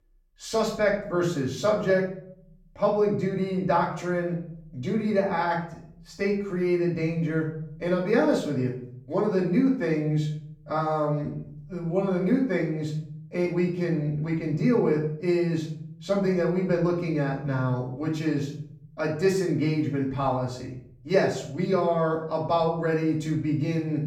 suspect versus subject, public duty doctrine, duty to act, state-created danger, and I'll be honest with you, one of the new things, um, one of the new things we can we can deal with is something that we've been looking at now, which is. A disengagement policy. Yes, we are about ready to begin